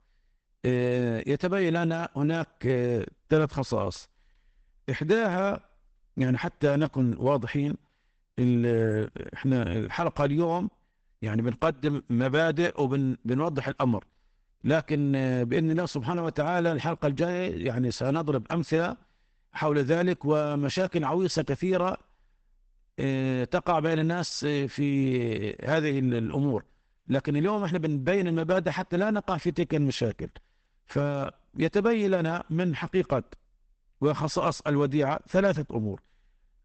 يتبين لنا هناك ثلاث خصائص إحداها يعني حتى نكون واضحين إحنا الحلقة اليوم يعني بنقدم مبادئ وبنوضح الأمر لكن بإذن الله سبحانه وتعالى الحلقة الجاية يعني سنضرب أمثلة حول ذلك ومشاكل عويصة كثيرة تقع بين الناس في هذه الامور، لكن اليوم احنا بنبين المبادئ حتى لا نقع في تلك المشاكل. فيتبين لنا من حقيقة وخصائص الوديعة ثلاثة امور.